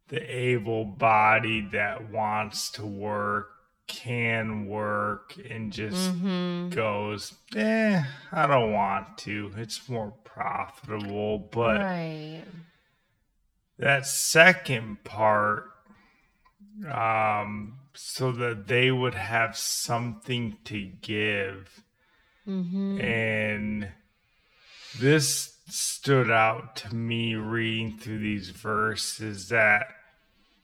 the able body that wants to work, can work, and just mm-hmm. goes. Eh, I don't want to. It's more profitable, but right. that second part, um, so that they would have something to give, mm-hmm. and. This stood out to me reading through these verses that